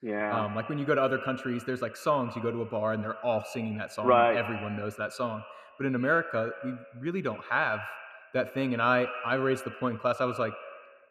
Yeah. Um, like when you go to other countries, there's like songs. You go to a bar and they're all singing that song. Right. Everyone knows that song. But in America, we really don't have that thing. And I, I raised the point in class, I was like,